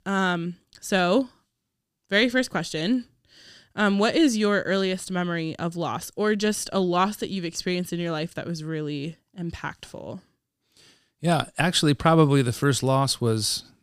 Um, so, very first question um, What is your earliest memory of loss or just a loss that you've experienced in your life that was really impactful? Yeah, actually, probably the first loss was